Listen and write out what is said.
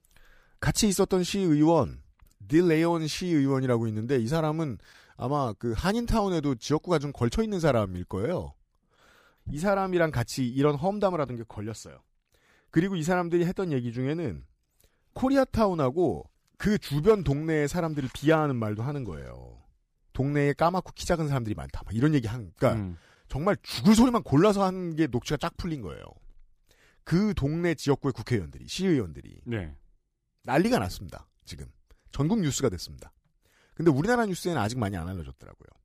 같이 있었던 시의원 딜레온 시의원이라고 있는데 이 사람은 아마 그 한인타운에도 지역구가 좀 걸쳐 있는 사람일 거예요. 이 사람이랑 같이 이런 험담을 하던 게 걸렸어요. 그리고 이 사람들이 했던 얘기 중에는, 코리아타운하고 그 주변 동네의 사람들을 비하하는 말도 하는 거예요. 동네에 까맣고 키 작은 사람들이 많다. 막 이런 얘기 하니까, 음. 정말 죽을 소리만 골라서 하는 게 녹취가 쫙 풀린 거예요. 그 동네 지역구의 국회의원들이, 시의원들이, 네. 난리가 났습니다. 지금. 전국 뉴스가 됐습니다. 근데 우리나라 뉴스에는 아직 많이 안 알려졌더라고요.